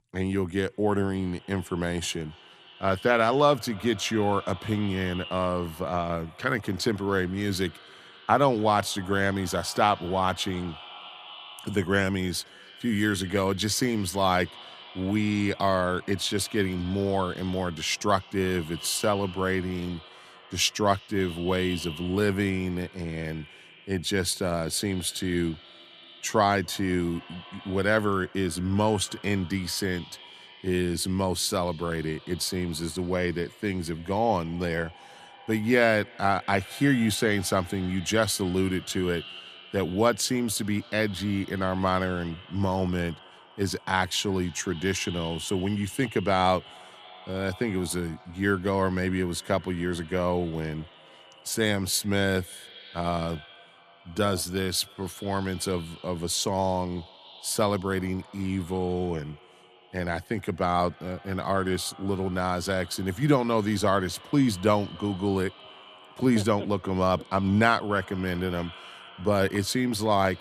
and you'll get ordering information. Uh, that, I love to get your opinion of uh, kind of contemporary music. I don't watch the Grammys. I stopped watching the Grammys a few years ago. It just seems like we are, it's just getting more and more destructive. It's celebrating destructive ways of living. And it just uh, seems to. Try to whatever is most indecent is most celebrated. It seems is the way that things have gone there, but yet I, I hear you saying something. You just alluded to it that what seems to be edgy in our modern moment is actually traditional. So when you think about, uh, I think it was a year ago or maybe it was a couple years ago when Sam Smith. Uh, does this performance of, of a song celebrating evil. And, and I think about uh, an artist, little Nas X, and if you don't know these artists, please don't Google it. Please don't look them up. I'm not recommending them, but it seems